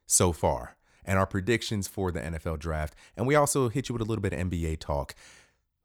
so far, and our predictions for the NFL draft. And we also hit you with a little bit of NBA talk.